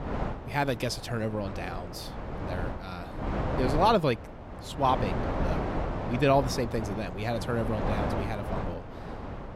we had I guess a turnover on downs on there uh there was a lot of like swapping though we did all the same things with them we had a turnover on downs, we had a fumble